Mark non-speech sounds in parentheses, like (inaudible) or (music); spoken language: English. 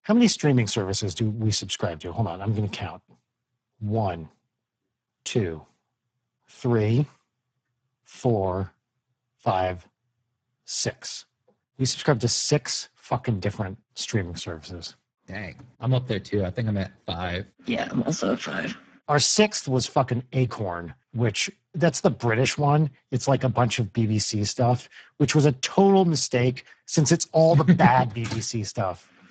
How many streaming services do we subscribe to? Hold on. I'm going to count one, two, three, four, five, six. We subscribe to six fucking different streaming services. Dang. I'm up there too. I think I'm at five. Yeah, I'm also at five our sixth was fucking acorn which that's the british one it's like a bunch of bbc stuff which was a total mistake since it's all the bad (laughs) bbc stuff